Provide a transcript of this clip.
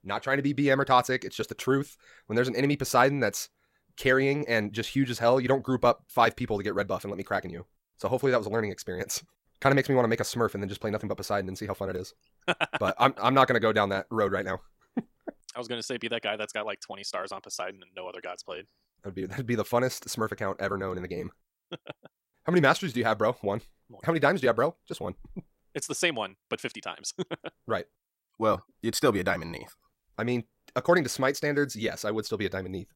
Not trying to be BM or toxic. It's just the truth. When there's an enemy Poseidon, that's carrying and just huge as hell. You don't group up five people to get red buff and let me crack in you. So hopefully that was a learning experience. Kinda makes me want to make a smurf and then just play nothing but Poseidon and see how fun it is. But I'm I'm not gonna go down that road right now. I was gonna say be that guy that's got like twenty stars on Poseidon and no other gods played. That would be that'd be the funnest Smurf account ever known in the game. How many masters do you have, bro? One how many dimes do you have, bro? Just one. It's the same one, but 50 times. right. Well, you'd still be a Diamond Neath. I mean, according to Smite standards, yes, I would still be a Diamond Neath.